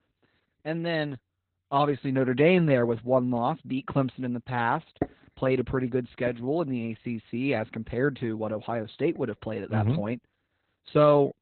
and then, obviously notre dame there with one loss, beat clemson in the past, played a pretty good schedule in the acc as compared to what ohio state would have played at that mm-hmm. point. so